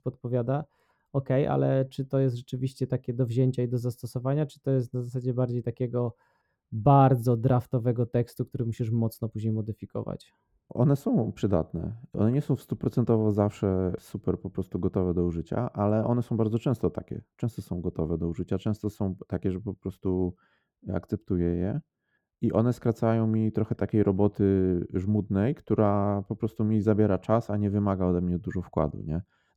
podpowiada, ok, ale czy to jest rzeczywiście takie do wzięcia i do zastosowania, czy to jest na zasadzie bardziej takiego bardzo draftowego tekstu, który musisz mocno później modyfikować? One są przydatne. One nie są stuprocentowo zawsze super, po prostu gotowe do użycia, ale one są bardzo często takie. Często są gotowe do użycia, często są takie, że po prostu akceptuję je. I one skracają mi trochę takiej roboty żmudnej, która po prostu mi zabiera czas, a nie wymaga ode mnie dużo wkładu. Nie?